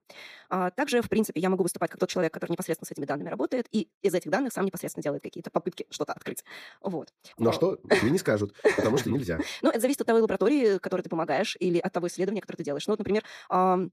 а, также в принципе я могу выступать как тот человек который непосредственно с этими данными работает и из этих данных сам непосредственно делает какие-то попытки что-то открыть вот но а что? Тебе не скажут, потому что нельзя. Ну, это зависит от того лаборатории, которой ты помогаешь, или от того исследования, которое ты делаешь. Ну, вот, например,